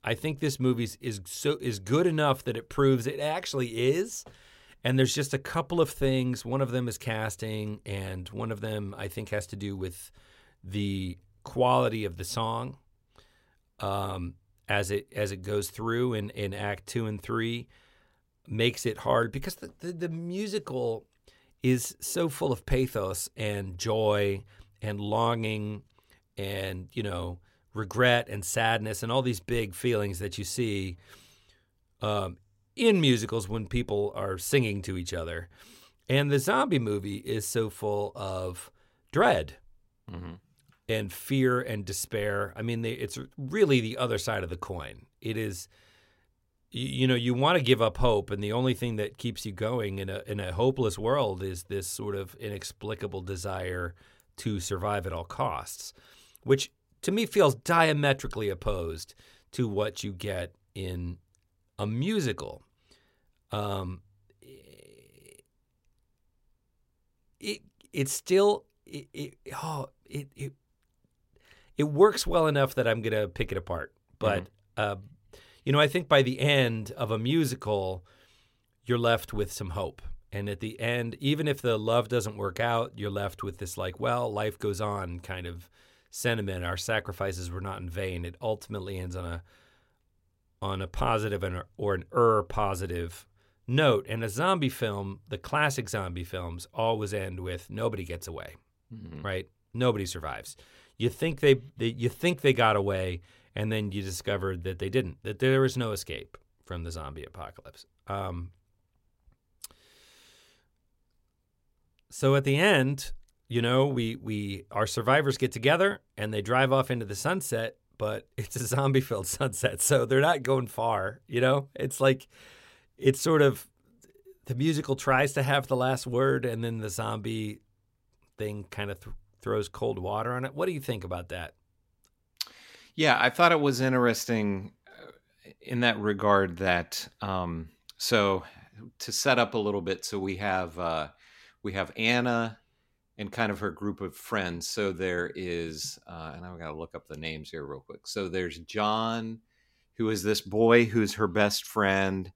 I think this movie is so, is good enough that it proves it actually is. And there's just a couple of things. One of them is casting, and one of them I think has to do with the quality of the song um, as it as it goes through in, in act two and three makes it hard because the, the the musical is so full of pathos and joy and longing and you know regret and sadness and all these big feelings that you see um, in musicals when people are singing to each other and the zombie movie is so full of dread mm-hmm and fear and despair i mean they, it's really the other side of the coin it is you, you know you want to give up hope and the only thing that keeps you going in a in a hopeless world is this sort of inexplicable desire to survive at all costs which to me feels diametrically opposed to what you get in a musical um it it's still it it, oh, it, it it works well enough that I'm gonna pick it apart, but mm-hmm. uh, you know I think by the end of a musical, you're left with some hope. And at the end, even if the love doesn't work out, you're left with this like, well, life goes on kind of sentiment. Our sacrifices were not in vain. It ultimately ends on a on a positive and or an err positive note. And a zombie film, the classic zombie films, always end with nobody gets away, mm-hmm. right? Nobody survives. You think they, they, you think they got away, and then you discover that they didn't. That there was no escape from the zombie apocalypse. Um, so at the end, you know, we we our survivors get together and they drive off into the sunset, but it's a zombie-filled sunset, so they're not going far. You know, it's like it's sort of the musical tries to have the last word, and then the zombie thing kind of. Th- Throws cold water on it. What do you think about that? Yeah, I thought it was interesting in that regard. That um, so to set up a little bit. So we have uh, we have Anna and kind of her group of friends. So there is, uh, and I've got to look up the names here real quick. So there's John, who is this boy who's her best friend,